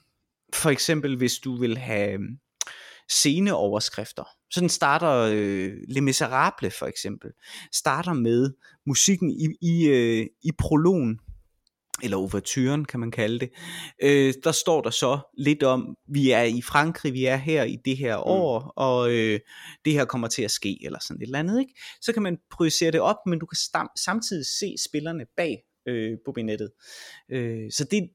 for eksempel hvis du vil have sceneoverskrifter. overskrifter, så den starter øh, Le Miserable, for eksempel starter med musikken i i, øh, i prologen eller overturen kan man kalde det. Øh, der står der så lidt om vi er i Frankrig, vi er her i det her år mm. og øh, det her kommer til at ske eller sådan et eller andet, ikke. Så kan man projicere det op, men du kan stam- samtidig se spillerne bag øh, på binelet. Øh, så det